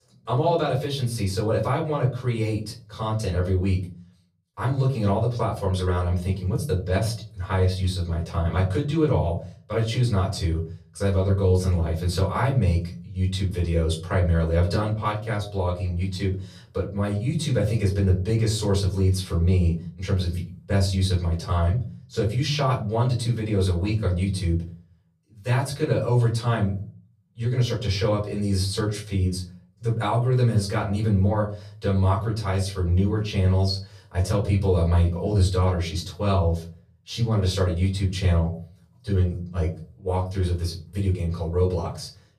I'm all about efficiency. So, if I want to create content every week, I'm looking at all the platforms around. I'm thinking, what's the best and highest use of my time? I could do it all, but I choose not to because I have other goals in life. And so, I make YouTube videos primarily. I've done podcast, blogging, YouTube, but my YouTube, I think, has been the biggest source of leads for me in terms of best use of my time. So if you shot one to two videos a week on YouTube, that's gonna over time you're gonna start to show up in these search feeds. The algorithm has gotten even more democratized for newer channels. I tell people uh, my oldest daughter, she's twelve, she wanted to start a YouTube channel doing like walkthroughs of this video game called Roblox.